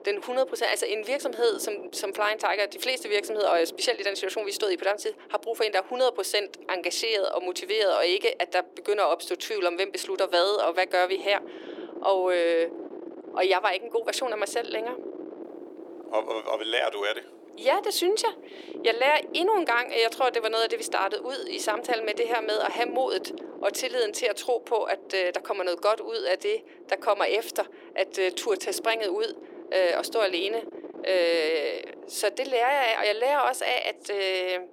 den 100%, altså en virksomhed, som, som Flying Tiger, de fleste virksomheder, og specielt i den situation, vi stod i på den tid, har brug for en, der er 100% engageret og motiveret, og ikke at der begynder at opstå tvivl om, hvem beslutter hvad, og hvad gør vi her. Og, øh, og jeg var ikke en god version af mig selv længere. Og hvad og, og lærer du af det? Ja, det synes jeg. Jeg lærer endnu en gang, og jeg tror, det var noget af det, vi startede ud i samtalen med, det her med at have modet og tilliden til at tro på, at øh, der kommer noget godt ud af det, der kommer efter, at øh, tur tage springet ud og øh, stå alene, øh, så det lærer jeg af, og jeg lærer også af, at,